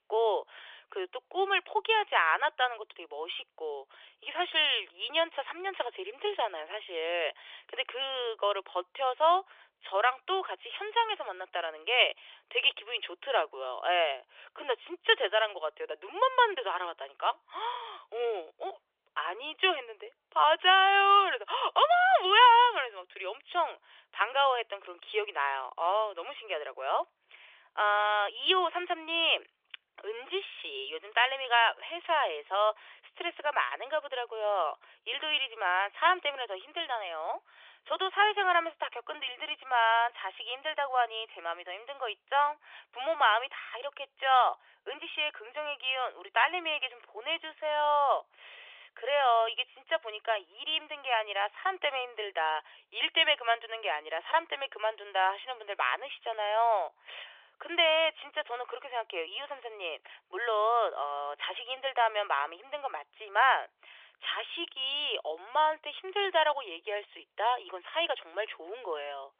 그또 꿈을 포기하지 않았다는 것도 되게 멋있고 이게 사실 2년차 3년차가 제일 힘들잖아요 사실 근데 그거를 버텨서 저랑 또 같이 현장에서 만났다는 라게 되게 기분이 좋더라고요. 예. 근데 나 진짜 대단한 것 같아요. 나 눈만 봤는데도 알아봤다니까? 허, 어, 어 아니죠 했는데. 맞아요. 그래서 어머 뭐야? 그래서 막 둘이 엄청 반가워했던 그런 기억이 나요. 어 너무 신기하더라고요. 아2 어, 5 3 3님 은지 씨 요즘 딸내미가 회사에서 스트레스가 많은가 보더라고요. 일도 일이지만 사람 때문에 더 힘들다네요. 저도 사회생활하면서 다 겪은 일들이지만 자식이 힘들다고 하니 제 마음이 더 힘든 거 있죠. 부모 마음이 다 이렇겠죠. 은지 씨의 긍정의 기운 우리 딸내미에게 좀 보내주세요. 그래요. 이게 진짜 보니까 일이 힘든 게 아니라 사람 때문에 힘들다. 일 때문에 그만두는 게 아니라 사람 때문에 그만둔다 하시는 분들 많으시잖아요. 근데 진짜 저는 그렇게 생각해요. 2533님. 물론, 어, 자식이 힘들다 하면 마음이 힘든 건 맞지만, 자식이 엄마한테 힘들다라고 얘기할 수 있다? 이건 사이가 정말 좋은 거예요.